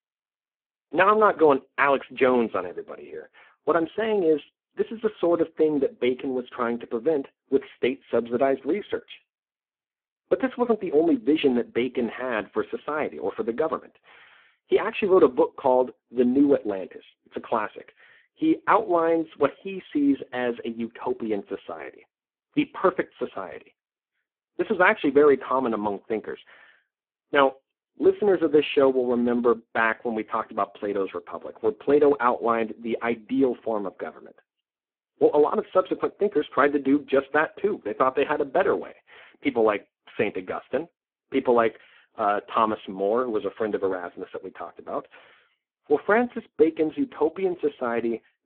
Now, I'm not going Alex Jones on everybody here. What I'm saying is this is the sort of thing that Bacon was trying to prevent with state subsidized research. But this wasn't the only vision that Bacon had for society or for the government. He actually wrote a book called The New Atlantis. It's a classic. He outlines what he sees as a utopian society, the perfect society. This was actually very common among thinkers. Now, listeners of this show will remember back when we talked about Plato's Republic, where Plato outlined the ideal form of government. Well, a lot of subsequent thinkers tried to do just that too. They thought they had a better way. People like St. Augustine, people like uh, Thomas More, who was a friend of Erasmus that we talked about. Well, Francis Bacon's utopian society.